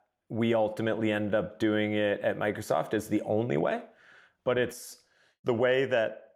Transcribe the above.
we ultimately end up doing it at Microsoft is the only way, but it's the way that